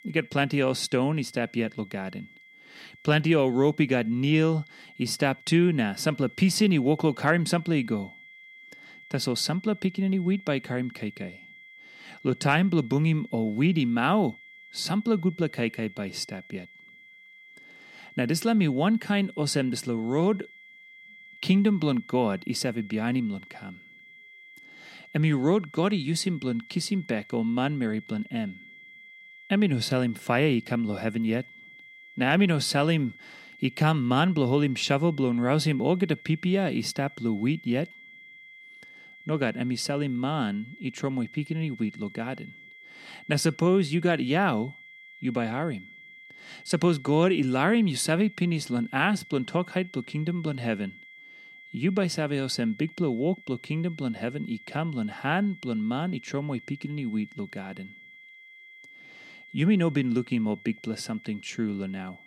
You got plenty o stone e step yet lo garden. Plenty o rope e got kneel e step too na sampla pisin e woke lo carim sample go. Tas sample sampla any wheat by karim kai kai. Lo time blabungim o weed mau mao sample good kai, kai by step yet. Now this let me one kind osem awesome. this the road kingdom blunt God is a a behind him blon come. And me, road God he use him kiss him back or man marry blon em. And me, no sell him fire he come lo heaven yet. Now I and mean, no sell him he come man blon him shovel blon rouse him or get a pipia e stop lo wheat yet. No God and salim sell him man he throw my wheat lo garden. Now suppose you got yao you buy harim. Suppose God ilari you savi pinis lon as blon height blon kingdom blon heaven. You by savi os big blon walk blon kingdom blon heaven. e come blon han blon man i tromoy piken i weet lo garden. You may no bin looking mo big blon something true lo now.